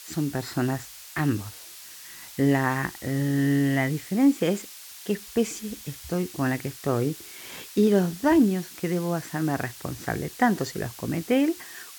son personas ambos. La, la diferencia es qué especie estoy con la que estoy y los daños que debo hacerme responsable. Tanto si los comete él